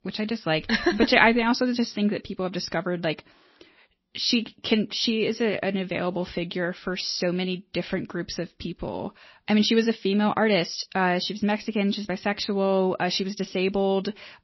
which I dislike, but I also just think that people have discovered, like, she can she is a, an available figure for so many different groups of people i mean she was a female artist uh she was mexican she's bisexual uh, she was disabled